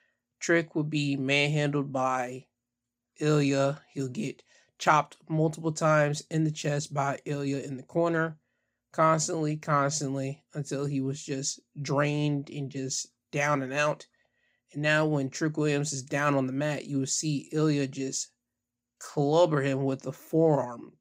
trick will be manhandled by ilya he'll get chopped multiple times in the chest by ilya in the corner constantly constantly until he was just drained and just down and out and now when trick williams is down on the mat you'll see ilya just clubber him with the forearm